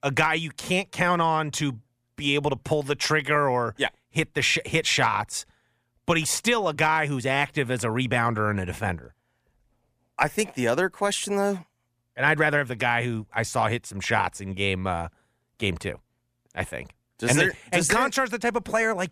a guy you can't count on to be able to pull the trigger or yeah. hit the sh- hit shots but he's still a guy who's active as a rebounder and a defender i think the other question though and i'd rather have the guy who i saw hit some shots in game uh, game two i think is Gonchar's the, the type of player